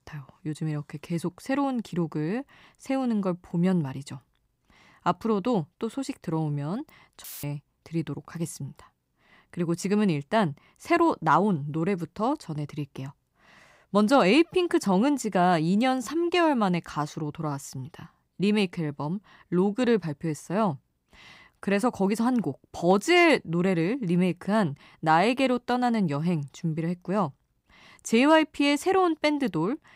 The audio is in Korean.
요즘 이렇게 계속 새로운 기록을 세우는 걸 보면 말이죠. 앞으로도 또 소식 들어오면 전해드리도록 하겠습니다. 그리고 지금은 일단 새로 나온 노래부터 전해드릴게요. 먼저 에이핑크 정은지가 2년 3개월 만에 가수로 돌아왔습니다. 리메이크 앨범, 로그를 발표했어요. 그래서 거기서 한 곡, 버즈의 노래를 리메이크한 나에게로 떠나는 여행 준비를 했고요. JYP의 새로운 밴드돌,